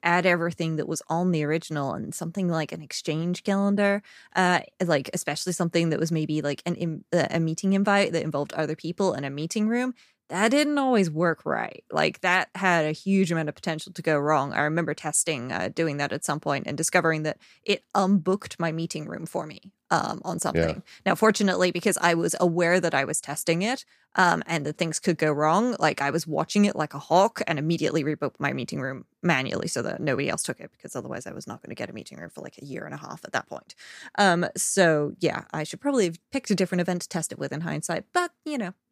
add everything that was on the original and something like an exchange calendar uh, like especially something that was maybe like an Im- a meeting invite that involved other people in a meeting room that didn't always work right like that had a huge amount of potential to go wrong i remember testing uh, doing that at some point and discovering that it unbooked my meeting room for me um, on something yeah. now fortunately because i was aware that i was testing it um and that things could go wrong like i was watching it like a hawk and immediately rebooted my meeting room manually so that nobody else took it because otherwise i was not going to get a meeting room for like a year and a half at that point um so yeah i should probably have picked a different event to test it with in hindsight but you know